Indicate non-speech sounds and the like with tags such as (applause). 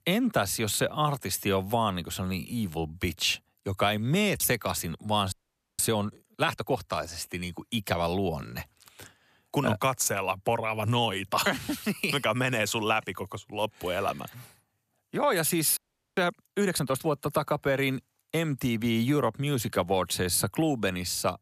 entäs, jos se artisti on vaan niin evil bitch, joka ei mene sekaisin, vaan se on lähtökohtaisesti niin kuin ikävä luonne. Kun on Ää... katseella porava noita, joka (laughs) (mikä lacht) menee sun läpi koko sun loppuelämän. Joo, ja siis 19 vuotta takaperin, MTV Europe Music Awardsissa Klubenissa